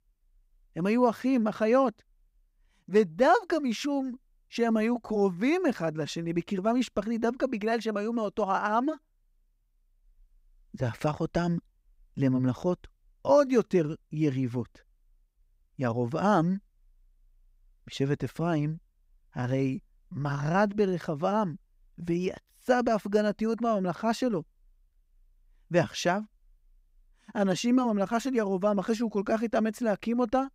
הם היו אחים, אחיות, ודווקא משום שהם היו קרובים אחד לשני, בקרבה משפחתית, דווקא בגלל שהם היו מאותו העם, זה הפך אותם לממלכות עוד יותר יריבות. ירבעם, משבט אפרים, הרי מרד ברחבעם, ויצא בהפגנתיות מהממלכה שלו. ועכשיו? אנשים מהממלכה של ירבעם, אחרי שהוא כל כך התאמץ להקים אותה,